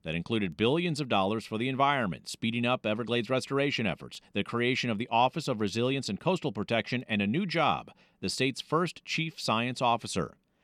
that included billions of dollars for the environment, speeding up Everglades restoration efforts, the creation of the Office of Resilience and Coastal Protection, and a new job the state's first chief science officer.